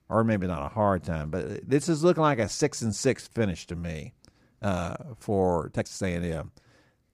or maybe not a hard time, but this is looking like a six and six finish to me uh, for Texas A and That's not